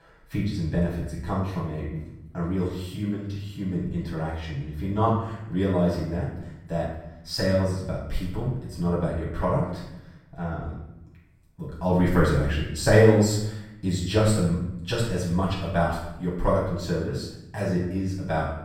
features and benefits, it comes from a, a real human to human interaction. And if you're not realizing that, that sales is about people, it's not about your product. Uh, look, I'll rephrase that actually sales is just, a, just as much about your product and service as it is about